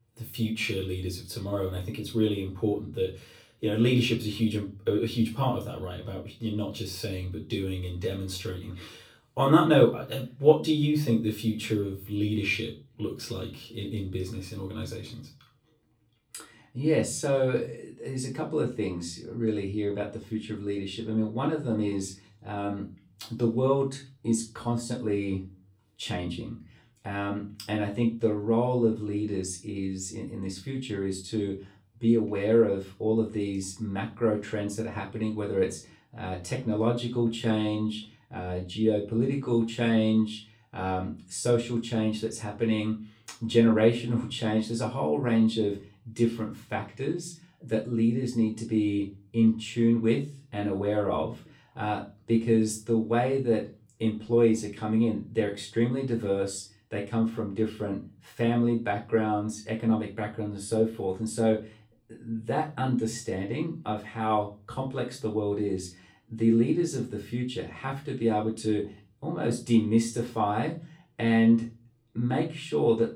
the future leaders of tomorrow. And I think it's really important that you know leadership is a huge a huge part of that, right? About you're not just saying but doing and demonstrating. On that note, what do you think the future of leadership looks like in in business and organisations? Yes, so there's a couple of things really here about the future of leadership. I mean, one of them is um, the world is constantly changing. Um, and I think the role of leaders is in, in this future is to be aware of all of these macro trends that are happening, whether it's uh, technological change, uh, geopolitical change, um, social change that's happening. Generational change. There's a whole range of different factors that leaders need to be in tune with and aware of uh, because the way that employees are coming in, they're extremely diverse. They come from different family backgrounds, economic backgrounds, and so forth. And so, that understanding of how complex the world is, the leaders of the future have to be able to almost demystify and make sure that